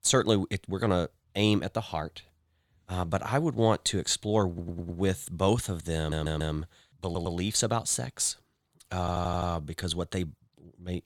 certainly it, we're going to aim at the heart uh, but i would want to explore with both of them beliefs about sex uh, because what they may